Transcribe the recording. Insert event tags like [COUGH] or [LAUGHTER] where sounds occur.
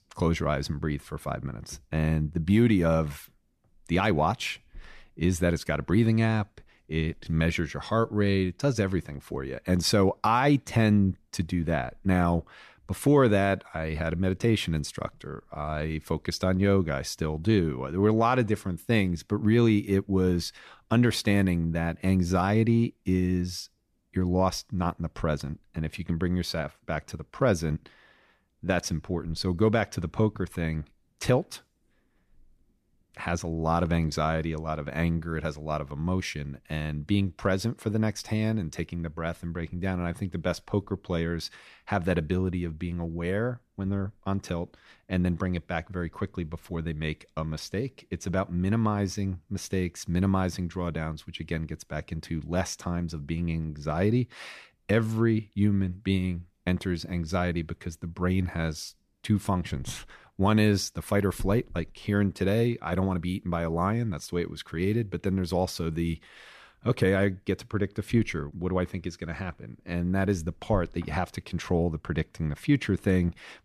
close your eyes and breathe for five minutes. And the beauty of the iWatch is that it's got a breathing app, it measures your heart rate, it does everything for you. And so, I tend to do that. Now, before that, I had a meditation instructor. I focused on yoga. I still do. There were a lot of different things, but really it was understanding that anxiety is you're lost not in the present. And if you can bring yourself back to the present, that's important. So go back to the poker thing, tilt. Has a lot of anxiety, a lot of anger, it has a lot of emotion and being present for the next hand and taking the breath and breaking down. And I think the best poker players have that ability of being aware when they're on tilt and then bring it back very quickly before they make a mistake. It's about minimizing mistakes, minimizing drawdowns, which again gets back into less times of being anxiety. Every human being enters anxiety because the brain has two functions. [LAUGHS] One is the fight or flight, like here and today. I don't want to be eaten by a lion. That's the way it was created. But then there's also the, okay, I get to predict the future. What do I think is going to happen? And that is the part that you have to control the predicting the future thing